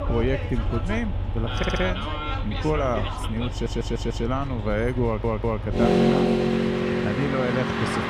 פרויקטים קודמים, ולכן עם כל הצניעות שלנו והאגו הקטן שלנו, אני לא אלך בסוף,